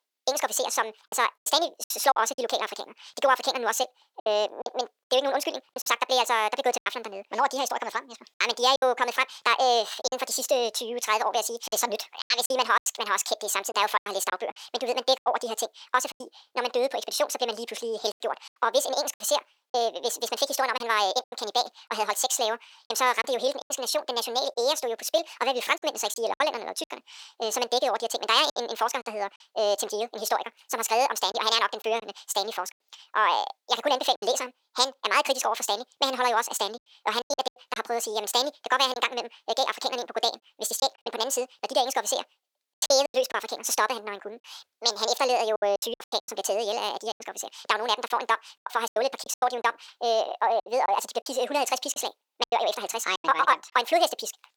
engelske officerer, som altså, Stanley slår også de lokale afrikanere. Det gjorde afrikanerne nu også selv, øh, men, men, det er jo ikke nogen undskyldning, men som sagt, der blev, altså, der blev gået til vaflerne dernede. Hvornår er de her historier kommet frem, Jesper? Ja, ah, men de er jo kommet frem der, øh, inden for de sidste 20-30 år, vil jeg sige. Så det er så nyt? Ja, vil sige, man har, også, man har også kendt det i samtiden. Der er jo folk, der har læst dagbøger. Men du ved, man dækker over de her ting. Også fordi, når man døde på ekspedition, så blev man lige pludselig heltegjort. Og hvis en engelsk officer, øh, hvis, hvis man fik historien om, at han var øh, endt som kannibal og havde holdt seks slaver, jamen så ramte jo hele den engelske nation, den nationale ære stod jo på spil, og hvad ville franskmændene så ikke sige, eller hollænderne, eller tyskerne, øh, så man dækkede over de her ting. Men der er en, en, en forsker, der hedder øh, Tim Dille, en historiker, som har skrevet om Stanley, og han er nok den førende Stanley-forsker. Og, øh, jeg kan kun anbefale, at man læser ham. Han er meget kritisk over for Stanley, men han holder jo også af Stanley. Og han er en af dem, der har prøvet at sige, jamen Stanley, det kan godt være, at han en gang imellem gav afrikanerne en på goddagen, hvis de stjal, men på den anden side, når de der engelske officerer tævede løs på afrikaner, så stoppede han når han kunne. Men han efterleder jo syge afrikanere, som bliver tædet ihjel af de her engelske officerer. Der er jo nogen af dem, der får en dom. For, for at have stjålet et par kiks, så får de jo en dom Øh, og øh, ved øh, altså de bliver pis- 150 piskeslag. Man dør jo efter 50. Ej, men og, og, det og og en flodhestepisk.